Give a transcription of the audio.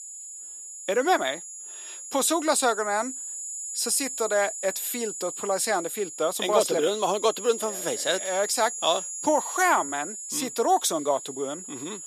Är du med mig? På solglasögonen så sitter det ett, filter, ett polariserande filter. Som en gatubrunn. Man har en gatubrunn framför fejset. Äh, exakt. Ja. På skärmen mm. sitter också en gatubrunn. Mm-hmm.